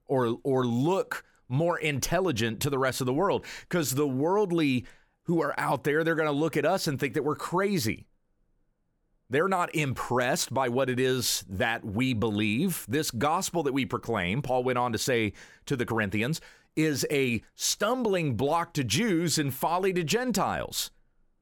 or, or look more intelligent to the rest of the world, because the worldly who are out there, they're going to look at us and think that we're crazy. They're not impressed by what it is that we believe. This gospel that we proclaim, Paul went on to say to the Corinthians, is a stumbling block to Jews and folly to Gentiles.